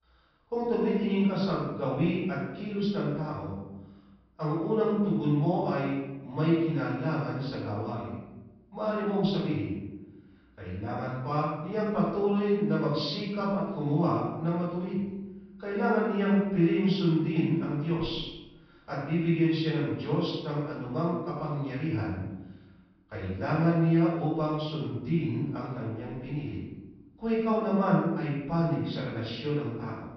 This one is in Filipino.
Kung tumitingin ka sa gawi at kilos ng tao, ang unang tugon mo ay may kinalaman sa gawain. Maari mong sabihin, kailangan pa niyang patuloy na magsikap at kumuha ng matuwid kailangan niyang piling sundin ang Diyos at bibigyan siya ng Diyos ng anumang kapangyarihan, kailangan niya upang sundin ang kanyang pinili. Kung ikaw naman ay panig sa relasyon ng tao,